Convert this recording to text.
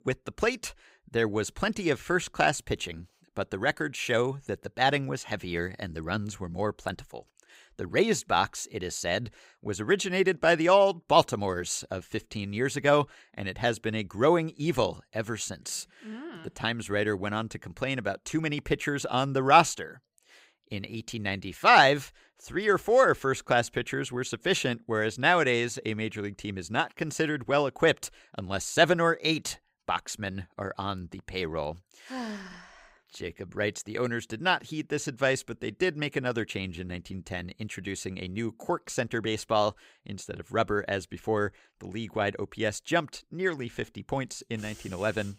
with the plate, there was plenty of first-class pitching. But the records show that the batting was heavier and the runs were more plentiful. The raised box, it is said, was originated by the old Baltimores of 15 years ago, and it has been a growing evil ever since. Mm. The Times writer went on to complain about too many pitchers on the roster. In 1895, three or four first class pitchers were sufficient, whereas nowadays, a major league team is not considered well equipped unless seven or eight boxmen are on the payroll. Jacob writes, the owners did not heed this advice, but they did make another change in 1910, introducing a new cork center baseball instead of rubber as before. The league wide OPS jumped nearly 50 points in 1911,